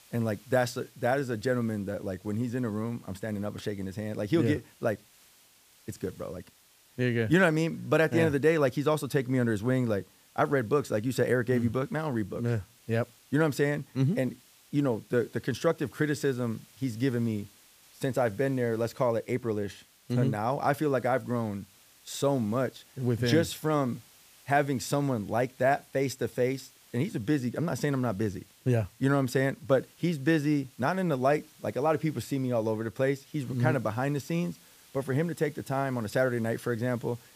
and like, that's a, that is a gentleman that like when he's in a room, I'm standing up and shaking his hand. Like he'll yeah. get like, it's good, bro. Like, you, go. you know what I mean. But at the yeah. end of the day, like he's also taking me under his wing, like. I've read books, like you said, Eric gave you mm. book. Now I don't read books. Yeah. Yep. You know what I'm saying? Mm-hmm. And you know the, the constructive criticism he's given me since I've been there, let's call it Aprilish to mm-hmm. now, I feel like I've grown so much Within. just from having someone like that face to face. And he's a busy. I'm not saying I'm not busy. Yeah. You know what I'm saying? But he's busy. Not in the light. Like a lot of people see me all over the place. He's mm-hmm. kind of behind the scenes. But for him to take the time on a Saturday night, for example,